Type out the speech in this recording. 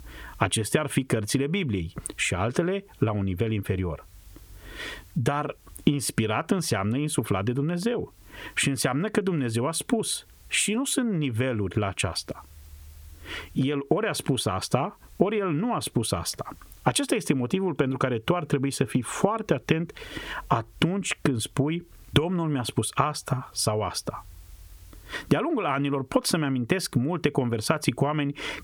Acestea ar fi cărțile Bibliei și altele la un nivel inferior. Dar inspirat înseamnă insuflat de Dumnezeu și înseamnă că Dumnezeu a spus și nu sunt niveluri la aceasta. El ori a spus asta, ori el nu a spus asta. Acesta este motivul pentru care tu ar trebui să fii foarte atent atunci când spui Domnul mi-a spus asta sau asta. De-a lungul anilor pot să-mi amintesc multe conversații cu oameni